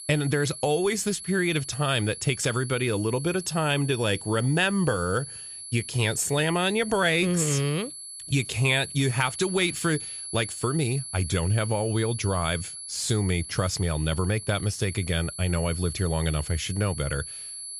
And there's always this period of time that takes everybody a little bit of time to like remember you can't slam on your brakes. Mm-hmm. You can't, you have to wait for, like, for me, I don't have all wheel drive. Sue me. Trust me, I'll never make that mistake again. I know I've lived here long enough. I should know better.